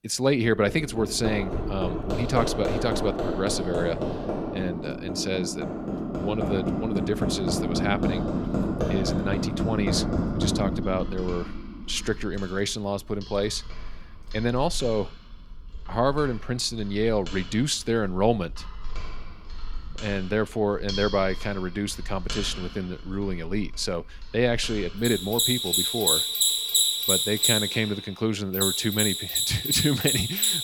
it's late here, but I think it's worth saying um, when he talks about he talks about the progressive area and uh, and says that one of the one of the differences that was happening is in the 1920s we just talked about there were stricter immigration laws put in place and then also Harvard and Princeton and Yale reduced their enrollment and therefore and thereby kind of reduced the competition within the ruling elite so they actually admitted more people before but they kind of came to the conclusion that there were too many too, too many